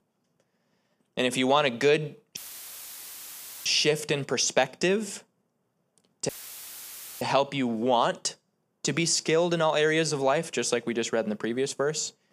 And if you want a good shift in perspective to help you want, to be skilled in all areas of life just like we just read in the previous verse